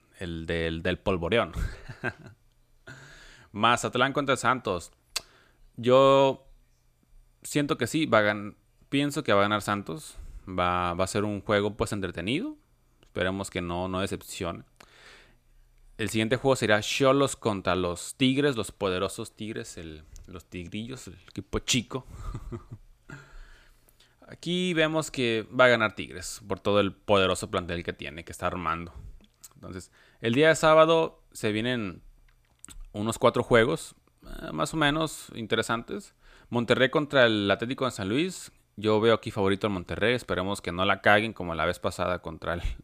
El del, del polvoreón. Mazatlán contra Santos. Yo... Siento que sí. Va gan- Pienso que va a ganar Santos. Va, va a ser un juego pues entretenido. Esperemos que no, no decepcione. El siguiente juego será Cholos contra los Tigres. Los poderosos Tigres. El, los Tigrillos. El equipo chico. Aquí vemos que va a ganar Tigres por todo el poderoso plantel que tiene, que está armando. Entonces, el día de sábado se vienen unos cuatro juegos, eh, más o menos interesantes. Monterrey contra el Atlético de San Luis. Yo veo aquí favorito al Monterrey. Esperemos que no la caguen como la vez pasada contra